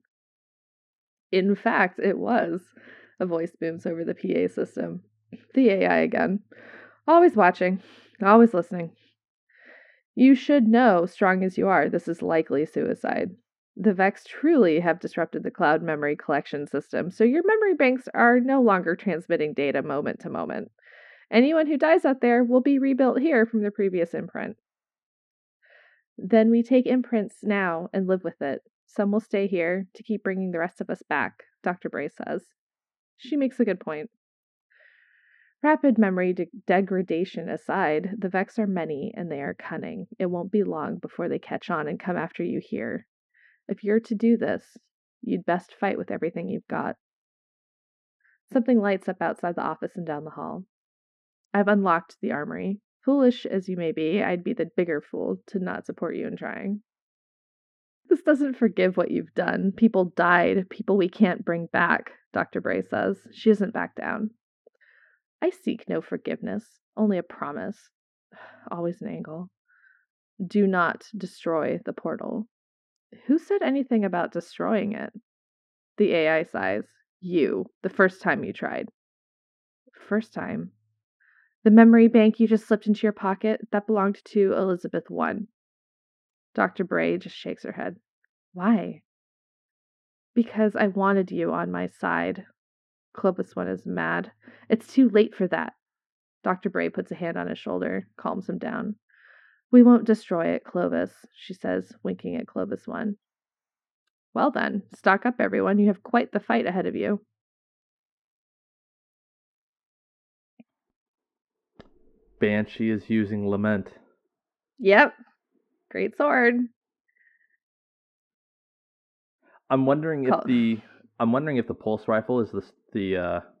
In fact, it was, a voice booms over the PA system. The AI again. Always watching, always listening. You should know, strong as you are, this is likely suicide. The Vex truly have disrupted the cloud memory collection system, so your memory banks are no longer transmitting data moment to moment. Anyone who dies out there will be rebuilt here from the previous imprint. Then we take imprints now and live with it. Some will stay here to keep bringing the rest of us back, Dr. Bray says. She makes a good point. Rapid memory de- degradation aside, the Vex are many and they are cunning. It won't be long before they catch on and come after you here. If you're to do this, you'd best fight with everything you've got. Something lights up outside the office and down the hall. I've unlocked the armory. Foolish as you may be, I'd be the bigger fool to not support you in trying. This doesn't forgive what you've done. People died, people we can't bring back, Dr. Bray says. She isn't back down. I seek no forgiveness, only a promise. Always an angle. Do not destroy the portal. Who said anything about destroying it? The AI says, you, the first time you tried. First time. The memory bank you just slipped into your pocket that belonged to Elizabeth I. Dr. Bray just shakes her head. Why? Because I wanted you on my side. Clovis One is mad. It's too late for that. Dr. Bray puts a hand on his shoulder, calms him down. We won't destroy it, Clovis, she says, winking at Clovis One. Well, then, stock up, everyone. You have quite the fight ahead of you. Banshee is using lament. Yep. Great sword. I'm wondering if Col- the i'm wondering if the pulse rifle is this the uh